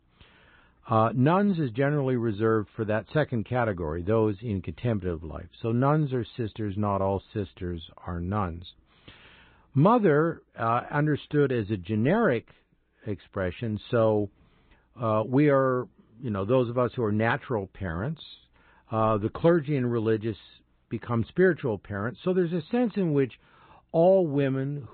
Uh, nuns is generally reserved for that second category, those in contemplative life. So, nuns are sisters, not all sisters are nuns. Mother, uh, understood as a generic expression, so uh, we are, you know, those of us who are natural parents. Uh, the clergy and religious become spiritual parents. So, there's a sense in which all women